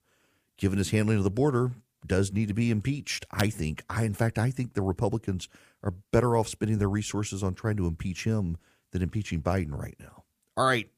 given his handling of the border, does need to be impeached. I think. I in fact I think the Republicans are better off spending their resources on trying to impeach him than impeaching Biden right now. All right,